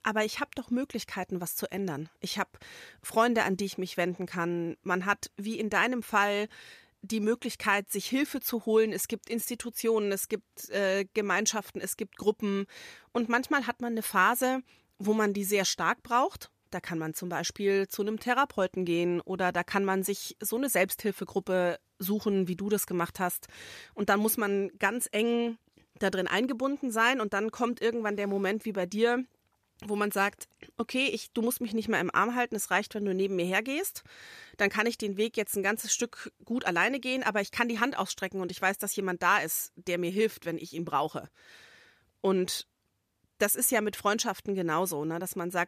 Aber ich habe doch Möglichkeiten, was zu ändern. Ich habe Freunde, an die ich mich wenden kann. Man hat wie in deinem Fall die Möglichkeit, sich Hilfe zu holen. Es gibt Institutionen, es gibt äh, Gemeinschaften, es gibt Gruppen Und manchmal hat man eine Phase, wo man die sehr stark braucht. Da kann man zum Beispiel zu einem Therapeuten gehen oder da kann man sich so eine Selbsthilfegruppe suchen, wie du das gemacht hast. Und da muss man ganz eng da drin eingebunden sein und dann kommt irgendwann der Moment wie bei dir, wo man sagt, okay, ich, du musst mich nicht mehr im Arm halten, es reicht, wenn du neben mir hergehst. Dann kann ich den Weg jetzt ein ganzes Stück gut alleine gehen, aber ich kann die Hand ausstrecken und ich weiß, dass jemand da ist, der mir hilft, wenn ich ihn brauche. Und das ist ja mit Freundschaften genauso, ne? dass man